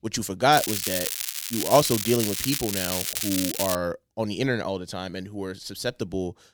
What you forgot was that you also dealing with people now who are on the internet all the time and who are susceptible